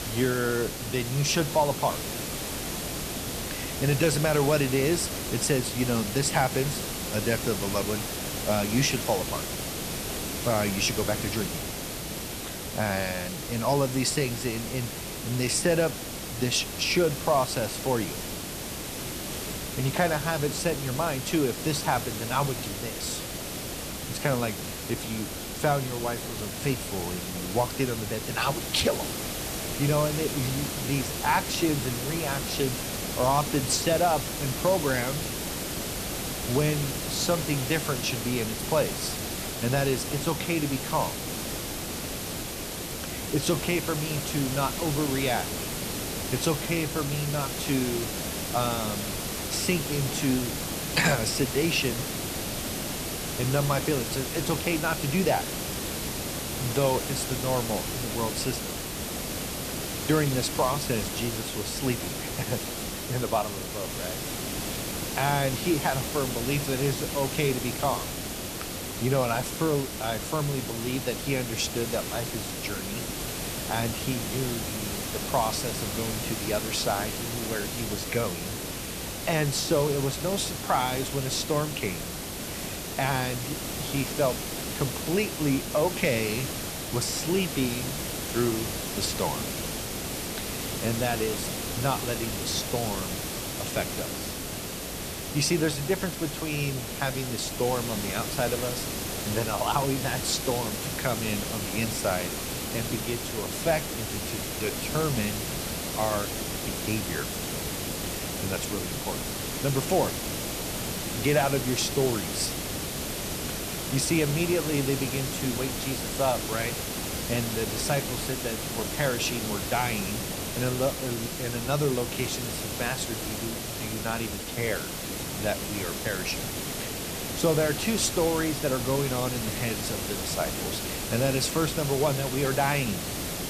you're then you should fall apart, and it doesn't matter what it is. It says, you know, this happens, a death of a loved one, uh, you should fall apart. Uh, you should go back to drinking and and all of these things and and they set up this should process for you and you kind of have it set in your mind too if this happened then I would do this. It's kind of like if you found your wife was unfaithful and you walked in on the bed then I would kill them you know and they, these actions and reactions are often set up and programmed when something different should be in its place. And that is, it's okay to be calm. It's okay for me to not overreact. It's okay for me not to um, sink into sedation and numb my feelings. It's okay not to do that, though it's the normal in the world system. During this process, Jesus was sleeping in the bottom of the boat, right? And he had a firm belief that it is okay to be calm. You know, and I, fir- I firmly believe that he understood that life is a journey and he knew the, the process of going to the other side. He knew where he was going. And so it was no surprise when a storm came and he felt completely okay with sleeping through the storm. And that is not letting the storm affect us. You see, there's a difference between having the storm on the outside of us and then allowing that storm to come in on the inside and begin to affect and to, to determine our behavior. And that's really important. Number four, get out of your stories. You see, immediately they begin to wake Jesus up, right? And the disciples said that we're perishing, we're dying. And in another location, it says, Master, do you, do, do you not even care? That we are perishing. So there are two stories that are going on in the heads of the disciples. And that is first, number one, that we are dying.